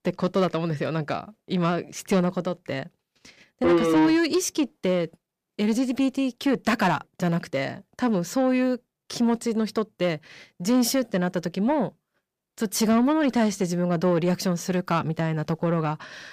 てことだと思うんですよ。なんか今必要なことってでなんかそういう意識って LGBTQ だからじゃなくて多分そういう気持ちの人って人種ってなった時もそう違うものに対して自分がどうリアクションするかみたいなところが